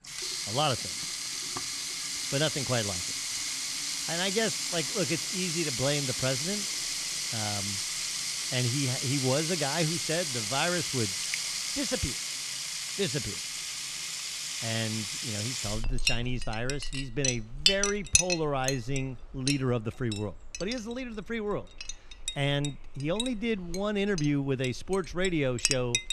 A lot of things, but nothing quite like it. And I guess, like, look, it's easy to blame the president. Um, and he he was a guy who said the virus would disappear, disappear. And you know he's called it the Chinese virus. He's been a very polarizing leader of the free world. But he is the leader of the free world. And he only did one interview with a sports radio show